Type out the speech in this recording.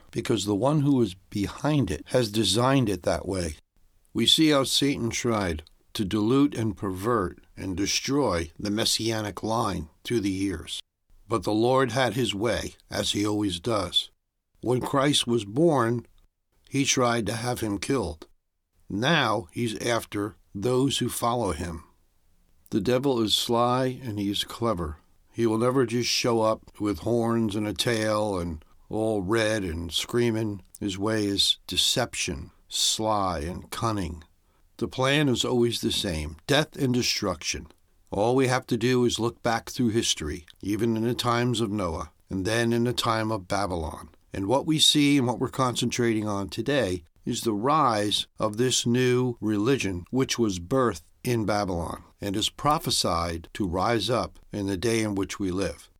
because the one who is behind it has designed it that way we see how satan tried to dilute and pervert and destroy the messianic line through the years but the lord had his way as he always does when christ was born he tried to have him killed. Now he's after those who follow him. The devil is sly and he is clever. He will never just show up with horns and a tail and all red and screaming. His way is deception, sly and cunning. The plan is always the same death and destruction. All we have to do is look back through history, even in the times of Noah, and then in the time of Babylon. And what we see and what we're concentrating on today is the rise of this new religion, which was birthed in Babylon and is prophesied to rise up in the day in which we live